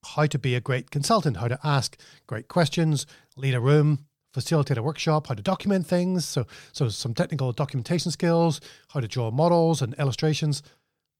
how to be a great consultant, how to ask great questions, lead a room, facilitate a workshop, how to document things. So so some technical documentation skills, how to draw models and illustrations.